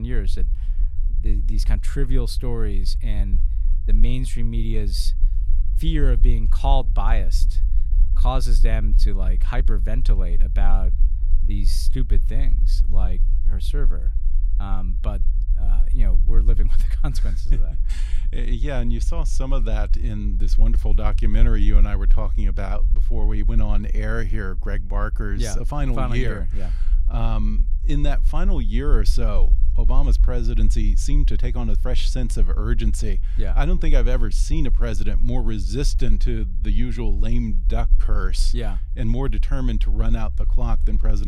years that the, these kind of trivial stories and the mainstream media's fear of being called biased causes them to like hyperventilate about these stupid things like her server um, but uh, you know we're living with the consequences of that yeah and you saw some of that in this wonderful documentary you and i were talking about before we went on air here greg barker's yeah, final, final year, year Yeah. Um, in that final year or so obama's presidency seemed to take on a fresh sense of urgency yeah. i don't think i've ever seen a president more resistant to the usual lame duck curse yeah. and more determined to run out the clock than